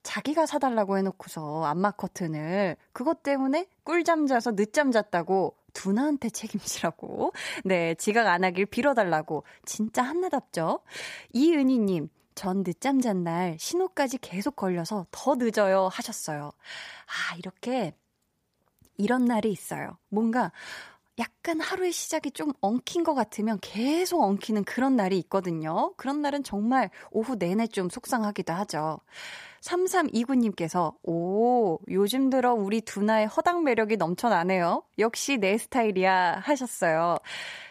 자기가 사달라고 해놓고서 안마커튼을 그것 때문에 꿀잠 자서 늦잠 잤다고. 누나한테 책임지라고. 네, 지각 안 하길 빌어달라고. 진짜 한나답죠? 이은희님. 전 늦잠 잔 날, 신호까지 계속 걸려서 더 늦어요 하셨어요. 아, 이렇게, 이런 날이 있어요. 뭔가, 약간 하루의 시작이 좀 엉킨 것 같으면 계속 엉키는 그런 날이 있거든요. 그런 날은 정말 오후 내내 좀 속상하기도 하죠. 삼삼이구님께서 오 요즘 들어 우리 두나의 허당 매력이 넘쳐나네요. 역시 내 스타일이야 하셨어요.